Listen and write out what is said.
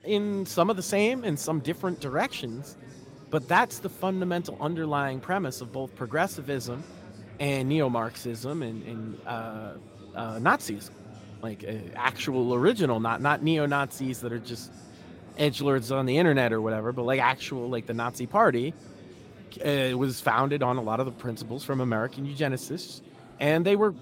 in some of the same and some different directions but that's the fundamental underlying premise of both progressivism and neo-marxism and and uh, uh, nazism like uh, actual original not, not neo nazis that are just edgelords on the internet or whatever but like actual like the nazi party uh, was founded on a lot of the principles from american eugenicists, and they were